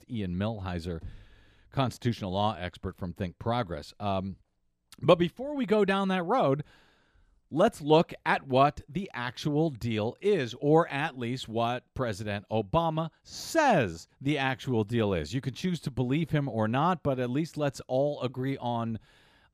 Ian Milheiser, constitutional law expert from Think Progress. Um, but before we go down that road let's look at what the actual deal is or at least what President Obama says the actual deal is. You can choose to believe him or not, but at least let's all agree on